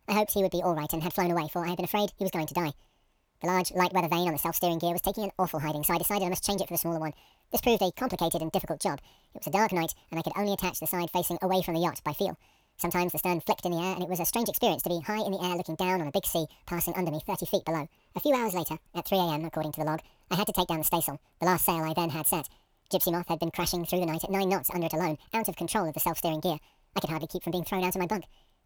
I hoped he would be all right and had flown away, for I had been afraid he was going to die. The large, light weather vane on the self steering gear was taking an awful hiding, so I decided I must change it for the smaller one. This proved a complicated and difficult job. It was a dark night, and I could only attach the side facing away from the yacht by feel. Sometimes the stern flicked in the air, and it was a strange experience to be high in the air looking down on a big sea passing under me 30 feet below. A few hours later, at 3 am, according to the log, I had to take down the staysail. The last sail I then had set. Gypsy Moth had been crashing through the night at nine knots under it alone, out of control of the self steering gear. I could hardly keep from being thrown out of my bunk.